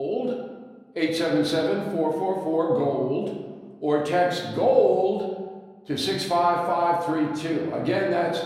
877 444 Gold, or text Gold to 65532. Again, that's